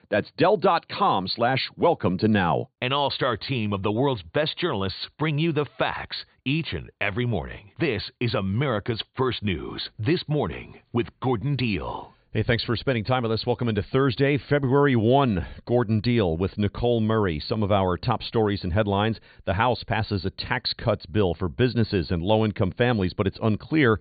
That's dell.com/welcome to now. An all-star team of the world's best journalists bring you the facts. Each and every morning. This is America's first news. This morning with Gordon Deal. Hey, thanks for spending time with us. Welcome into Thursday, February 1, Gordon Deal with Nicole Murray. Some of our top stories and headlines. The House passes a tax cuts bill for businesses and low-income families, but it's unclear